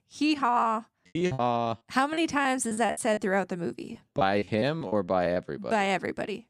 hee haw. Hee haw. How many times is that said throughout the movie? By him or by everybody? By everybody.